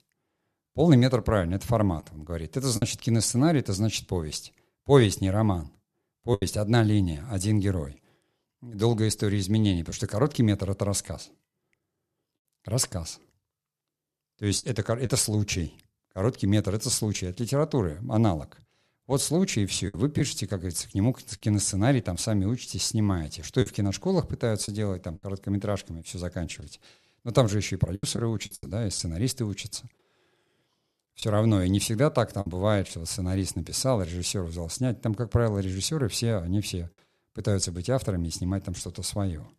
Полный метр правильно, это формат. Он говорит. Это значит киносценарий, это значит повесть. Повесть не роман. Повесть одна линия, один герой долгая история изменений, потому что короткий метр – это рассказ. Рассказ. То есть это, это случай. Короткий метр – это случай. Это литература, аналог. Вот случай и все. Вы пишете, как говорится, к нему киносценарий, там сами учитесь, снимаете. Что и в киношколах пытаются делать, там короткометражками все заканчиваете. Но там же еще и продюсеры учатся, да, и сценаристы учатся. Все равно, и не всегда так там бывает, что сценарист написал, режиссер взял снять. Там, как правило, режиссеры все, они все пытаются быть авторами и снимать там что-то свое.